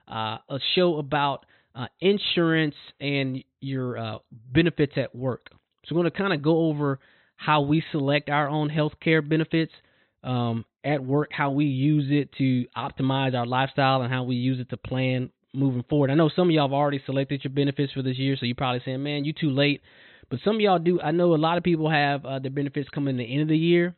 a show about uh, insurance and your uh, benefits at work. So we're going to kind of go over how we select our own health care benefits um, at work, how we use it to optimize our lifestyle and how we use it to plan moving forward. I know some of y'all have already selected your benefits for this year so you are probably saying, "Man, you too late." But some of y'all do I know a lot of people have uh, their benefits come in the end of the year